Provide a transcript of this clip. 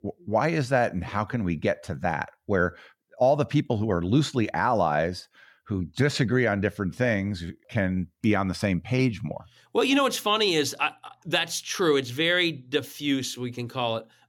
Why is that? And how can we get to that where all the people who are loosely allies who disagree on different things can be on the same page more? Well, you know what's funny is I, that's true. It's very diffuse, we can call it.